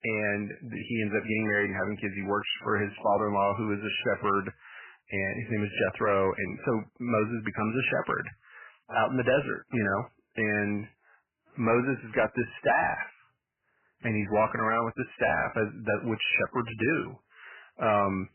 and he ends up getting married and having kids he works for his father-in-law who is a shepherd and his name is jethro and so moses becomes a shepherd out in the desert you know and moses has got this staff and he's walking around with this staff as that which shepherds do um,